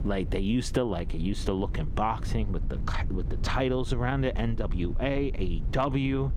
like they used to. Like it used to look in boxing with the with the titles around it. NWA, AEW.